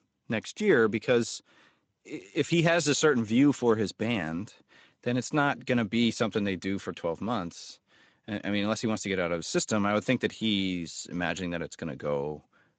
Next year, because if he has a certain view for his band, then it's not going to be something they do for twelve months. I mean, unless he wants to get out of the system, I would think that he's imagining that it's going to go